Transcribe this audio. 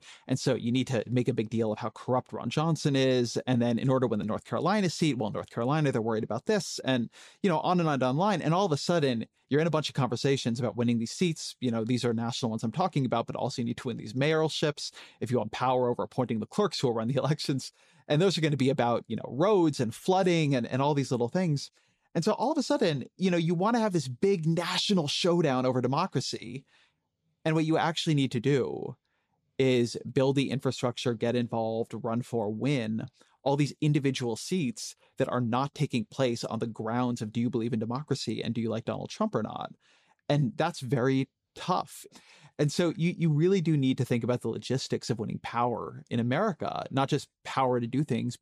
And so you need to make a big deal of how corrupt Ron Johnson is. And then in order to win the North Carolina seat, well, North Carolina, they're worried about this, and you know, on and on and online. And all of a sudden, you're in a bunch of conversations about winning these seats. You know, these are national ones I'm talking about, but also you need to win these mayoralships. If you want power over appointing the clerks who will run the elections, and those are going to be about, you know, roads and flooding and, and all these little things. And so all of a sudden, you know, you want to have this big national showdown over democracy, and what you actually need to do is build the infrastructure, get involved, run for win all these individual seats that are not taking place on the grounds of do you believe in democracy and do you like Donald Trump or not. And that's very tough. And so you you really do need to think about the logistics of winning power in America, not just power to do things,